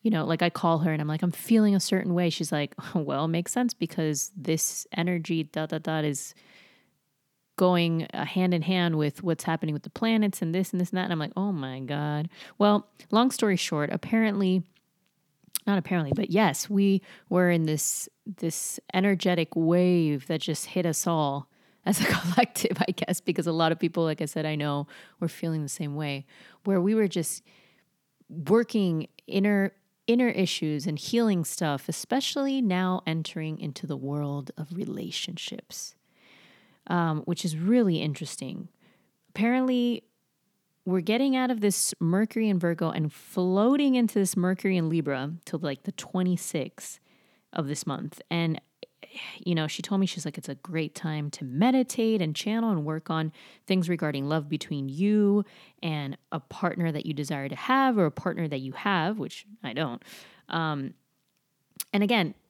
you know, like I call her and I'm like, I'm feeling a certain way. She's like, oh, well, it makes sense because this energy, dot, dot, dot, is going hand in hand with what's happening with the planets and this and this and that. And I'm like, oh my God. Well, long story short, apparently, not apparently but yes we were in this this energetic wave that just hit us all as a collective i guess because a lot of people like i said i know were feeling the same way where we were just working inner inner issues and healing stuff especially now entering into the world of relationships um which is really interesting apparently we're getting out of this mercury and virgo and floating into this mercury and libra till like the 26th of this month and you know she told me she's like it's a great time to meditate and channel and work on things regarding love between you and a partner that you desire to have or a partner that you have which i don't um, and again